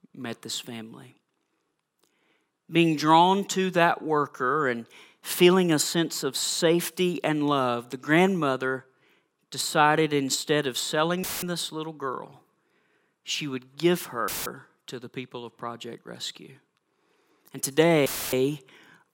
met this family. Being drawn to that worker and feeling a sense of safety and love, the grandmother. Decided instead of selling this little girl, she would give her to the people of Project Rescue. And today,